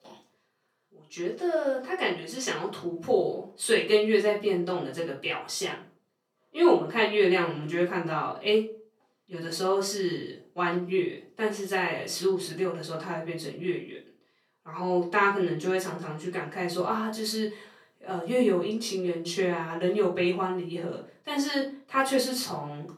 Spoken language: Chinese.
么？我觉得他感觉是想要突破水跟月在变动的这个表象。因为我们看月亮，我们就会看到，诶、欸，有的时候是弯月，但是在十五、十六的时候，它会变成月圆。然后大家可能就会常常去感慨说啊，就是，呃，月有阴晴圆缺啊，人有悲欢离合。但是它却是从